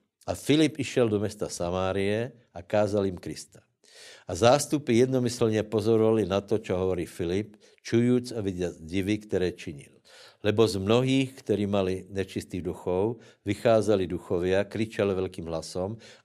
A Filip išiel do mesta Samárie a kázal im Krista. A zástupy jednomyslně pozorovali na to, čo hovorí Filip, čujúc a vidia divy, ktoré činil. Lebo z mnohých, ktorí mali nečistých duchov, vychádzali duchovia, kričali veľkým hlasom